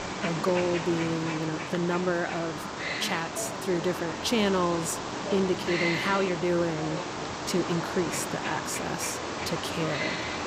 a goal being, you know, the number of chats through different channels indicating how you're doing. To increase the access to care.